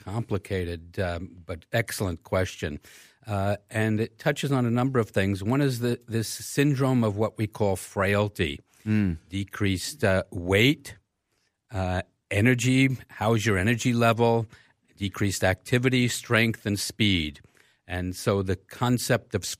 Complicated, um, but excellent question. Uh, and it touches on a number of things. One is the, this syndrome of what we call frailty mm. decreased uh, weight, uh, energy. How is your energy level? Decreased activity, strength, and speed. And so the concept of